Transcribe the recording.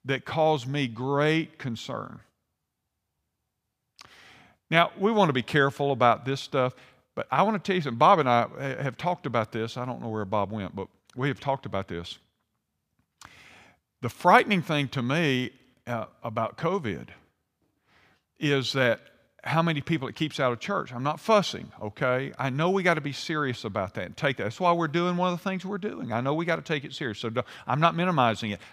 that cause me great concern. Now, we want to be careful about this stuff, but I want to tell you something. Bob and I have talked about this. I don't know where Bob went, but we have talked about this. The frightening thing to me uh, about COVID is that. How many people it keeps out of church. I'm not fussing, okay? I know we got to be serious about that and take that. That's why we're doing one of the things we're doing. I know we got to take it serious. So I'm not minimizing it.